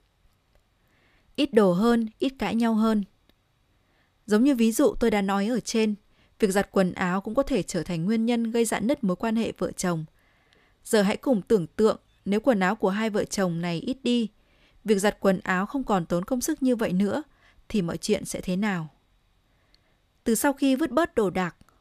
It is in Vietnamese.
Ít đồ hơn, ít cãi nhau hơn. Giống như ví dụ tôi đã nói ở trên, việc giặt quần áo cũng có thể trở thành nguyên nhân gây dạn nứt mối quan hệ vợ chồng. Giờ hãy cùng tưởng tượng nếu quần áo của hai vợ chồng này ít đi, việc giặt quần áo không còn tốn công sức như vậy nữa, thì mọi chuyện sẽ thế nào? Từ sau khi vứt bớt đồ đạc,